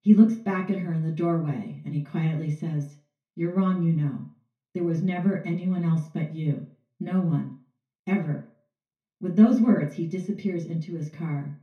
He looks back at her in the doorway and he quietly says, You're wrong, you know. There was never anyone else but you. No one. Ever. With those words, he disappears into his car.